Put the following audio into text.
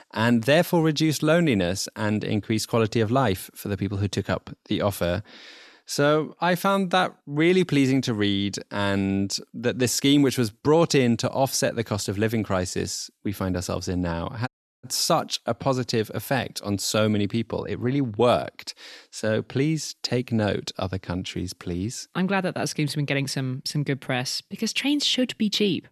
and therefore reduced loneliness and increased quality of life for the people who took up the offer. So I found that really pleasing to read and that this scheme which was brought in to offset the cost of living crisis we find ourselves in now had such a positive effect on so many people. It really worked. So please take note other countries please. I'm glad that that scheme's been getting some some good press because trains should be cheap.